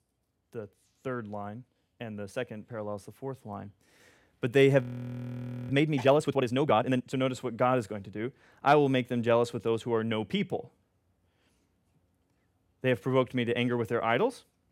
the third line, and the second parallels the fourth line. But they have made me jealous with what is no God. And then, so notice what God is going to do. I will make them jealous with those who are no people. They have provoked me to anger with their idols.